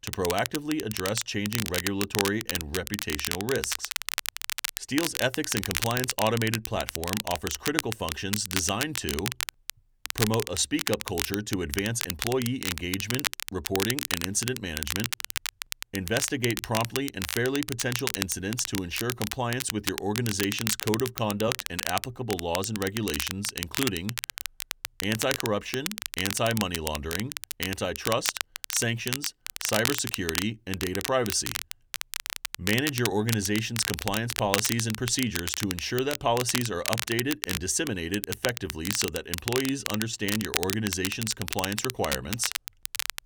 to proactively address changing regulatory and reputational risks. Steel's ethics and compliance automated platform offers critical functions designed to Promote a speak up culture to advance employee engagement, reporting, and incident management. Investigate promptly and fairly potential incidents to ensure compliance with your organization's code of conduct and applicable laws and regulations, including anti corruption, anti money laundering, antitrust, sanctions, cybersecurity, and data privacy. Manage your organization's compliance policies and procedures to ensure that policies are updated and disseminated effectively so that employees understand your organization's compliance requirements.